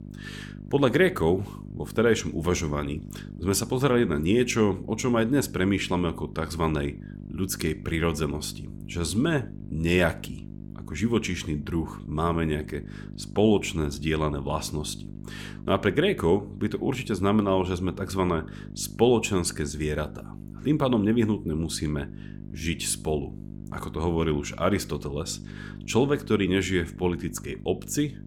Podľa Grékov vo vtedajšom uvažovaní sme sa pozerali na niečo, o čom aj dnes premýšľame ako tzv. ľudskej prírodzenosti. Že sme nejakí, ako živočíšny druh máme nejaké spoločné, zdielané vlastnosti. No a pre Grékov by to určite znamenalo, že sme tzv. spoločenské zvieratá. A tým pádom nevyhnutne musíme žiť spolu. Ako to hovoril už Aristoteles, človek, ktorý nežije v politickej obci,